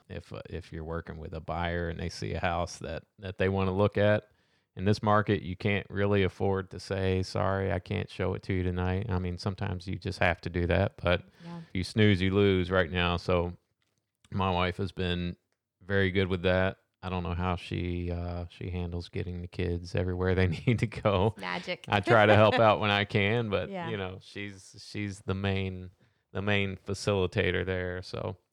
if if you're working with a buyer and they see a house that that they want to look at in this market you can't really afford to say sorry I can't show it to you tonight I mean sometimes you just have to do that but yeah. you snooze you lose right now so my wife has been very good with that I don't know how she uh, she handles getting the kids everywhere they need to go. It's magic. I try to help out when I can, but yeah. you know, she's she's the main the main facilitator there, so.